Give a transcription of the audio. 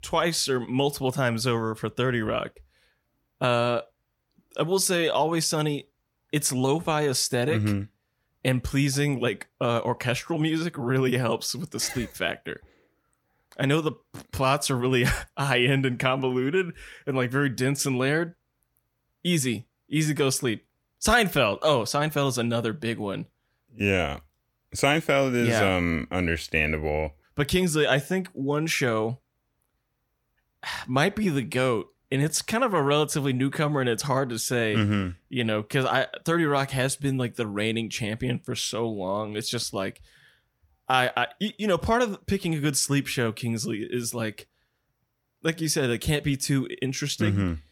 twice or multiple times over for Thirty Rock. Uh, I will say, "Always Sunny," it's lo-fi aesthetic mm-hmm. and pleasing. Like uh, orchestral music really helps with the sleep factor. I know the plots are really high-end and convoluted and like very dense and layered. Easy. Easy to go sleep. Seinfeld. Oh, Seinfeld is another big one. Yeah. Seinfeld is yeah. Um, understandable. But Kingsley, I think one show might be the goat and it's kind of a relatively newcomer and it's hard to say, mm-hmm. you know, cuz I 30 Rock has been like the reigning champion for so long. It's just like I, I, you know, part of picking a good sleep show, Kingsley, is like, like you said, it can't be too interesting. Mm-hmm.